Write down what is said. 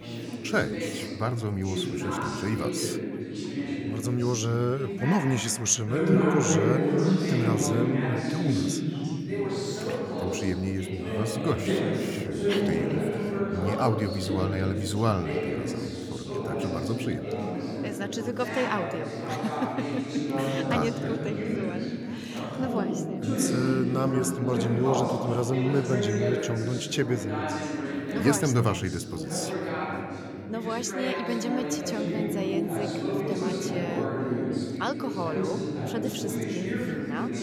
Cześć, bardzo miło słyszeć także i Was. Bardzo miło, że ponownie się słyszymy tylko że tym razem Ty u nas. Tym przyjemniej jest mi u Was gościć w tej nie audiowizualnej, ale wizualnej tym razem formie. Także bardzo przyjemnej. Znaczy tylko w tej audio, tak, a nie tylko tak. w tej wizualnej. No tak. właśnie. Więc nam jest tym bardziej miło, że to tym razem my będziemy ciągnąć Ciebie za język. No Jestem właśnie. do Waszej dyspozycji. No właśnie, i będziemy Cię ciągnąć za język w temacie um, alkoholu, przede wszystkim wina,